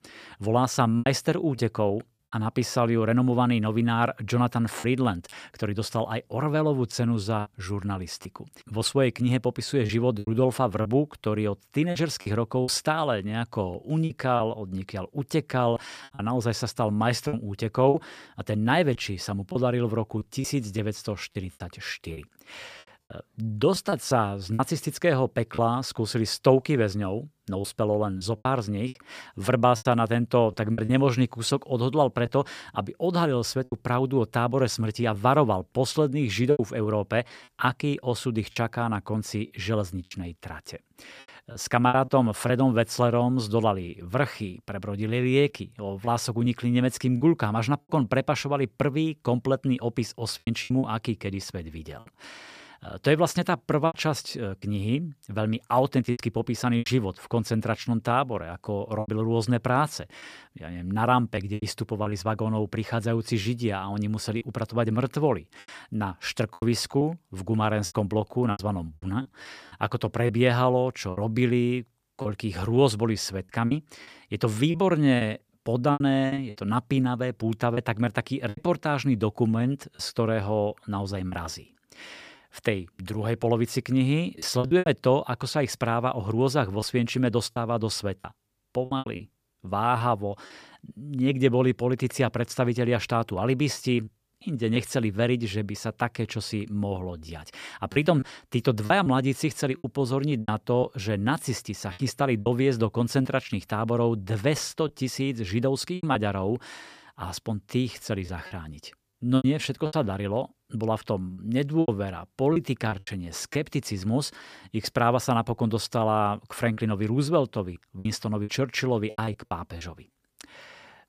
Volá sa Majster útekov, a napísal ju renomovaný novinár Jonathan Friedland, ktorý dostal aj Orwellovu cenu za žurnalistiku. Vo svojej knihe popisuje život Rudolfa Vrbu, ktorý od tínedžerských rokov stále nejako unikal, odnikiaľ utekal a naozaj sa stal majstrom útekov a ten najväčší sa mu podaril v roku 1944. Dostať sa z nacistického pekla skúsili stovky väzňov, no uspelo len zo pár z nich. Vrba sa na tento takmer nemožný kúsok odhodlal preto, aby odhalil svetu pravdu o tábore smrti a varoval posledných židov v Európe, aký osud ich čaká na konci železničnej trate. S kamarátom Fredom Wetzlerom zdolali vrchy, prebrodili rieky, o vlások unikli nemeckým gulkám, až napokon prepašovali prvý kompletný opis osvienčimu, aký kedy svet videl. To je vlastne tá prvá časť knihy, veľmi autenticky popísaný život v koncentračnom tábore, ako robil rôzne práce. Ja neviem, na rampe, kde vystupovali z vagónov prichádzajúci židia a oni museli upratovať mŕtvoly. Na štrkovisku v gumarenskom bloku nazvanom Buna. Ako to prebiehalo, čo robili, koľkých hrôz boli svetkami. Je to výborne podané, je to napínavé, pútavé, takmer taký reportážny dokument, z ktorého naozaj mrazí. V tej druhej polovici knihy sledujeme to, ako sa ich správa o hrôzach vo Svienčime dostáva do sveta. Pomaly, váhavo, niekde boli politici a predstavitelia štátu alibisti, inde nechceli veriť, že by sa také čosi mohlo diať. A pritom títo dvaja mladíci chceli upozorniť na to, že nacisti sa chystali doviezť do koncentračných táborov 200 tisíc židovských Maďarov a aspoň tých chceli zachrániť. No nie všetko sa darilo, bola v tom nedôvera, politikárčenie, skepticizmus. Ich správa sa napokon dostala k Franklinovi Rooseveltovi, Winstonovi Churchillovi aj k pápežovi.